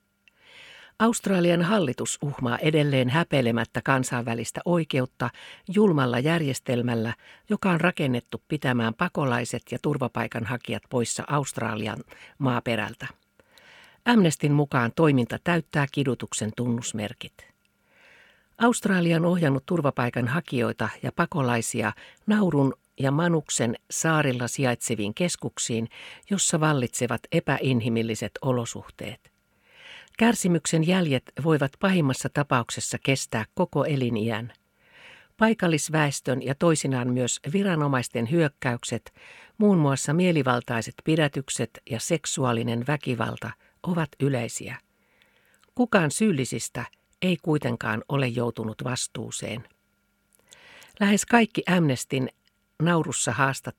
Australian hallitus uhmaa edelleen häpelemättä kansainvälistä oikeutta julmalla järjestelmällä, joka on rakennettu pitämään pakolaiset ja turvapaikanhakijat poissa Australian maaperältä. Amnestin mukaan toiminta täyttää kidutuksen tunnusmerkit. Australian ohjannut turvapaikan hakijoita ja pakolaisia Naurun ja Manuksen saarilla sijaitseviin keskuksiin, jossa vallitsevat epäinhimilliset olosuhteet. Kärsimyksen jäljet voivat pahimmassa tapauksessa kestää koko eliniän. Paikallisväestön ja toisinaan myös viranomaisten hyökkäykset, muun muassa mielivaltaiset pidätykset ja seksuaalinen väkivalta ovat yleisiä. Kukaan syyllisistä ei kuitenkaan ole joutunut vastuuseen. Lähes kaikki Amnesty'n naurussa